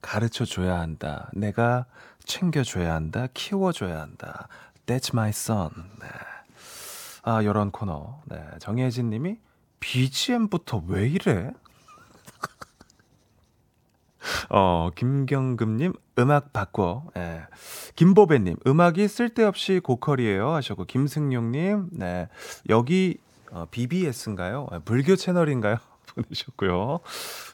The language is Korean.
가르쳐 줘야 한다. 내가 챙겨 줘야 한다. 키워 줘야 한다. That's my son. 네. 아 이런 코너. 네. 정예진님이 BGM부터 왜 이래? 어, 김경금님, 음악 바꿔. 예. 김보배님, 음악이 쓸데없이 고컬이에요 하셨고. 김승용님, 네. 여기, 어, BBS인가요? 아, 불교 채널인가요? 보내셨고요.